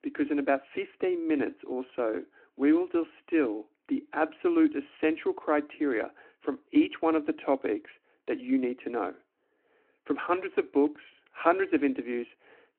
because in about 15 minutes or so, we will distill the absolute essential criteria from each one of the topics that you need to know. From hundreds of books, hundreds of interviews,